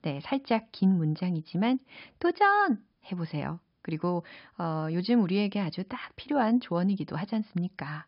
네, 살짝 긴 문장이지만 도전해 보세요. 그리고 어, 요즘 우리에게 아주 딱 필요한 조언이기도 하지 않습니까?